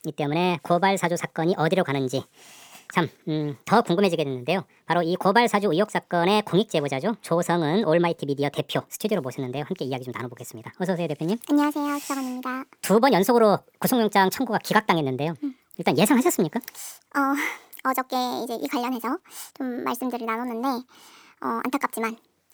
이 때문에 고발 사주 사건이 어디로 가는지 참 음, 더궁금해지게됐는데요 바로 이 고발 사주 의혹 사건의 공익제보자죠 조성은 올마이티 미디어 대표 스튜디오로 모셨는데요. 함께 이야기 좀 나눠보겠습니다. 어서 오세요, 대표님. 안녕하세요. 최성원입니다두번 연속으로 구속영장 청구가 기각당했는데요. 음. 일단 예상하셨습니까? 어. 어저께 이제 이 관련해서 좀 말씀들을 나눴는데 어, 안타깝지만